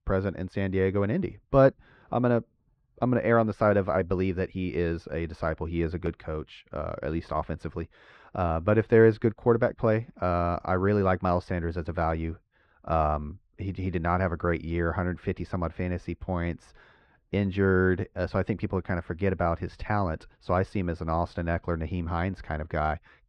present in San Diego and Indy, but I'm going to, I'm going to err on the side of, I believe that he is a disciple. He is a good coach, uh, at least offensively. Uh, but if there is good quarterback play, uh, I really like Miles Sanders as a value. Um, he, he did not have a great year, 150 some odd fantasy points. Injured. Uh, so I think people kind of forget about his talent. So I see him as an Austin Eckler, Naheem Hines kind of guy.